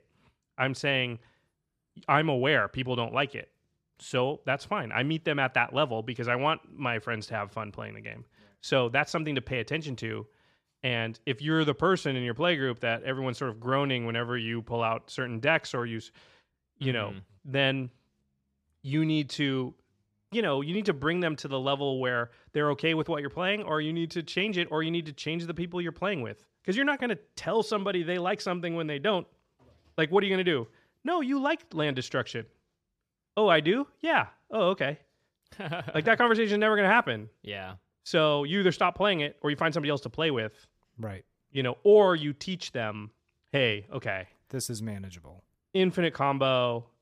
I'm saying I'm aware people don't like it, so that's fine. I meet them at that level because I want my friends to have fun playing the game. So that's something to pay attention to. And if you're the person in your play group that everyone's sort of groaning whenever you pull out certain decks or use, you, you know, mm-hmm. then you need to. You know, you need to bring them to the level where they're okay with what you're playing, or you need to change it, or you need to change the people you're playing with. Because you're not going to tell somebody they like something when they don't. Like, what are you going to do? No, you like land destruction. Oh, I do? Yeah. Oh, okay. like, that conversation is never going to happen. Yeah. So you either stop playing it, or you find somebody else to play with. Right. You know, or you teach them, hey, okay. This is manageable. Infinite combo.